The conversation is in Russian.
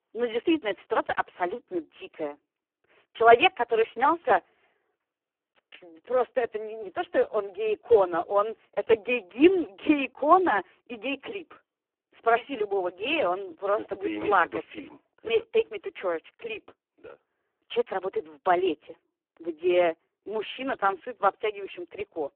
Но действительно, эта ситуация абсолютно дикая. Человек, который снялся, просто это не то, что он гей икона, он это гей гимн, гей икона и гей клип. Спроси любого гея, он просто смысле, будет ты плакать. Ты имеешь в виду фильм? Take это... me to church, клип. Да. Человек работает в балете, где мужчина танцует в обтягивающем трико